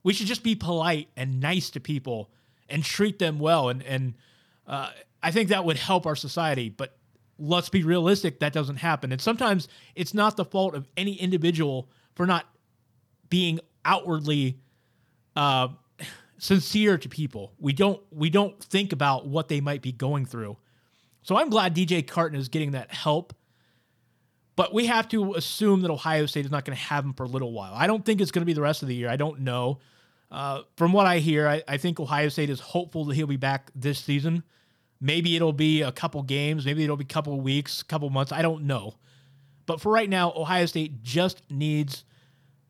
We should just be polite and nice to people. And treat them well, and and uh, I think that would help our society. But let's be realistic; that doesn't happen. And sometimes it's not the fault of any individual for not being outwardly uh, sincere to people. We don't we don't think about what they might be going through. So I'm glad DJ Carton is getting that help. But we have to assume that Ohio State is not going to have him for a little while. I don't think it's going to be the rest of the year. I don't know. Uh, from what I hear, I, I think Ohio State is hopeful that he'll be back this season. Maybe it'll be a couple games. Maybe it'll be a couple weeks, a couple months. I don't know. But for right now, Ohio State just needs